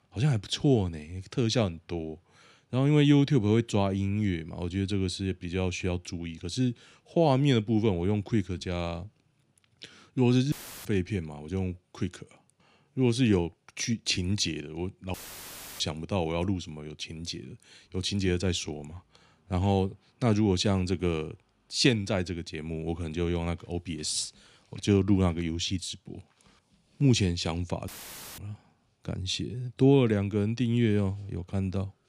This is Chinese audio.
好像还不错呢，特效很多。然后因为 YouTube 会抓音乐嘛，我觉得这个是比较需要注意。可是画面的部分，我用 Quick 加。如果是日废片嘛，我就用 Quick。如果是有剧情节的，我老想不到我要录什么有情节的。有情节的再说嘛。然后那如果像这个现在这个节目，我可能就用那个 OBS，我就录那个游戏直播。目前想法了。感谢多了两个人订阅哦，有看到